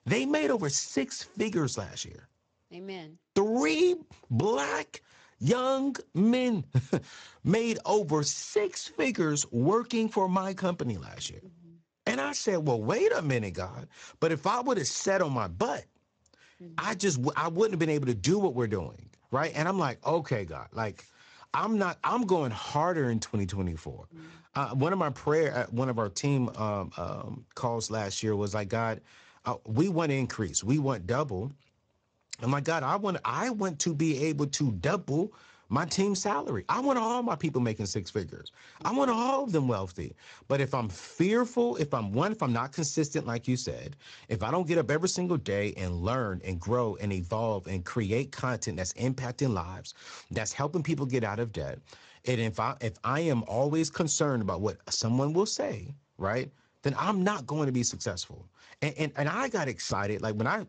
They made over six figures last year. Amen. Three black young men made over six figures working for my company last year, mm-hmm. and I said, Well, wait a minute, God. But if I would have sat on my butt i just i wouldn't have been able to do what we're doing right and i'm like okay god like i'm not i'm going harder in 2024 uh, one of my prayer at one of our team um, um, calls last year was like god uh, we want to increase we want double and my like, god i want i want to be able to double my team salary. I want all my people making six figures. I want all of them wealthy. But if I'm fearful, if I'm one, if I'm not consistent like you said, if I don't get up every single day and learn and grow and evolve and create content that's impacting lives, that's helping people get out of debt. And if I if I am always concerned about what someone will say, right, then I'm not going to be successful. And and, and I got excited, like when I